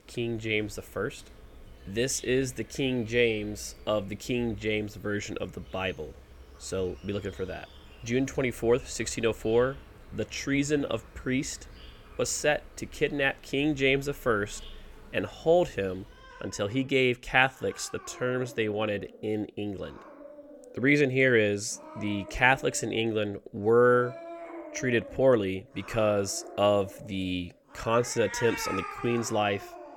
King James I. This is the King James of the King James Version of the Bible. So be looking for that. June 24th, 1604, the treason of priest was set to kidnap King James I and hold him until he gave Catholics the terms they wanted in England. The reason here is the Catholics in England were treated poorly because of the constant attempts on the Queen's life.